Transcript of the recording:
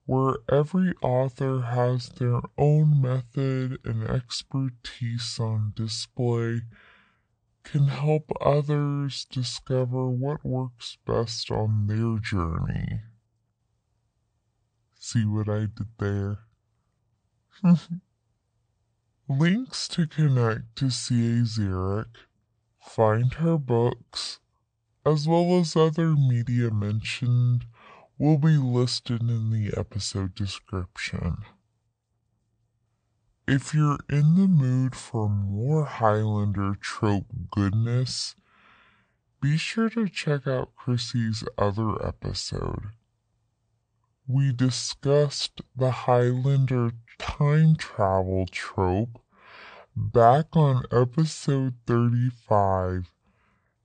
where every author has their own method and expertise on display can help others discover what works best on their journey. See what I did there? Links to connect to C.A. Zarek, find her books, as well as other media mentioned will be listed in the episode description. If you're in the mood for more Highlander trope goodness, be sure to check out Chrissy's other episode. We discussed the Highlander time travel trope back on episode 35,